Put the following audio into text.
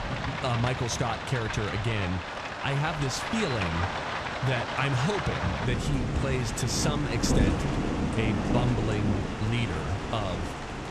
a Michael Scott character again, I have this feeling. That I'm hoping that he plays to some extent a bumbling leader of